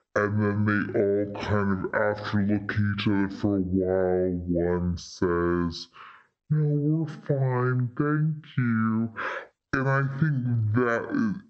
And then they all kind of after looking at each other for a while, one says no we're fine thank you and i think that